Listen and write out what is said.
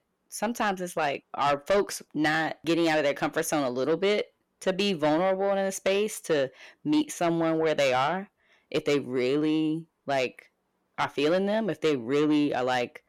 sometimes it's like, are folks not getting out of their comfort zone a little bit to be vulnerable in a space to meet someone where they are, if they really, like, are feeling them, if they really are like